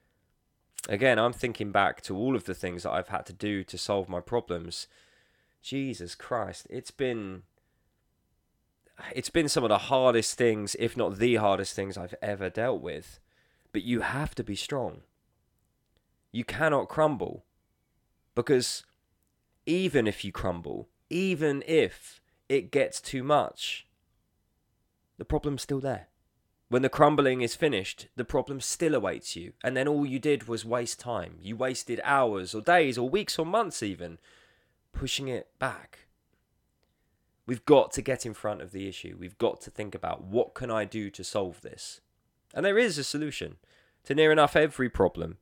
Again, I'm thinking back to all of the things that I've had to do to solve my problems. Jesus Christ, it's been it's been some of the hardest things, if not the hardest things I've ever dealt with. But you have to be strong. You cannot crumble. Because even if you crumble, even if it gets too much, the problem's still there. when the crumbling is finished, the problem still awaits you. and then all you did was waste time. you wasted hours or days or weeks or months even, pushing it back. we've got to get in front of the issue. we've got to think about what can i do to solve this. and there is a solution to near enough every problem